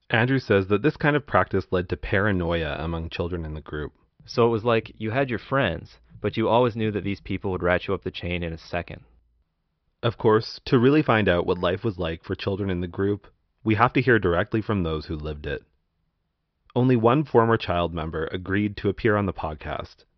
Andrew says that this kind of practice led to paranoia among children in the group. So it was like, you had your friends, but you always knew that these people would rat you up the chain in a second.: Of course, to really find out what life was like for children in the group, we have to hear directly from those who lived it. Only one former child member agreed to appear on the podcast,